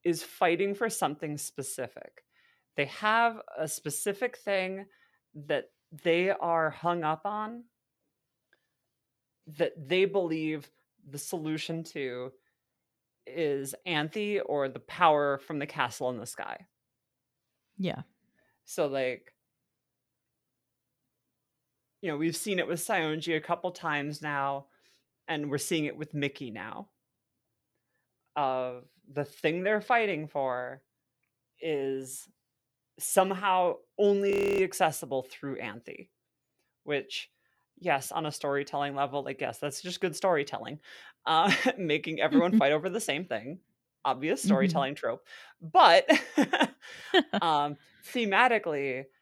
is fighting for something specific. They have a specific thing that they are hung up on. That they believe the solution to is Anthe or the power from the castle in the sky. Yeah. So like, you know we've seen it with Sionji a couple times now, and we're seeing it with Mickey now of the thing they're fighting for is somehow only accessible through Anthe, which, yes on a storytelling level like yes that's just good storytelling uh, making everyone fight over the same thing obvious storytelling trope but um, thematically